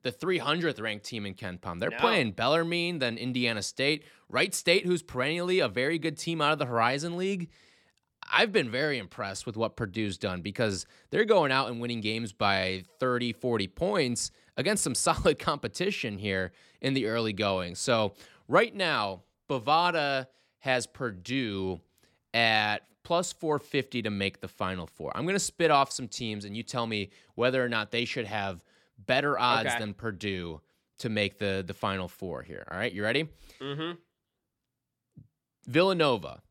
the the 300th ranked team in Ken Palm. They're no. playing Bellarmine, then Indiana State, Wright State, who's perennially a very good team out of the Horizon League. I've been very impressed with what Purdue's done because they're going out and winning games by 30, 40 points against some solid competition here in the early going. So right now, Bovada has Purdue at plus 450 to make the final four. I'm going to spit off some teams and you tell me whether or not they should have better odds okay. than Purdue to make the, the final four here. All right. You ready? hmm Villanova.